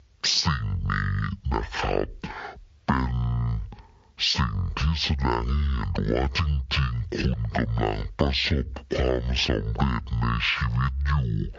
ิสิ่งนี้นะครับเป็นสิ่งที่แสดงให้เห็นว่าจริงๆคุณกำลังประสบความสำเร็จในชีวิตอยู